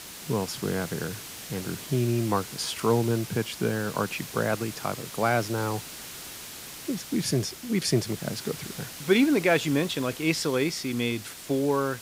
Who else do we have here? Andrew Heaney, Marcus Strowman pitched there, Archie Bradley, Tyler Glasnow. We've seen we've seen some guys go through there, but even the guys you mentioned, like Ace Lacy made four